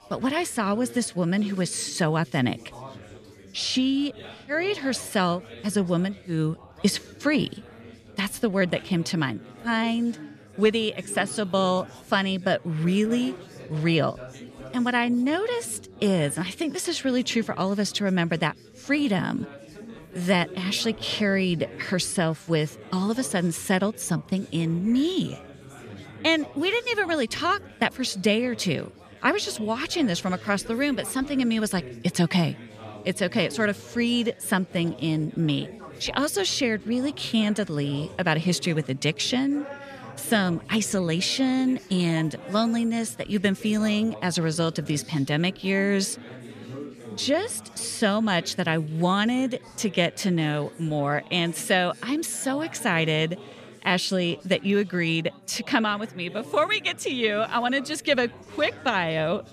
but what I saw was this woman who was so authentic. She carried herself as a woman who is free. That's the word that came to mind. Kind Witty, accessible, funny, but really real. And what I noticed is, and I think this is really true for all of us to remember that freedom that Ashley carried herself with all of a sudden settled something in me. And we didn't even really talk that first day or two. I was just watching this from across the room, but something in me was like, it's okay. It's okay. It sort of freed something in me. She also shared really candidly about a history with addiction. Some isolation and loneliness that you've been feeling as a result of these pandemic years. Just so much that I wanted to get to know more. And so I'm so excited, Ashley, that you agreed to come on with me. Before we get to you, I want to just give a quick bio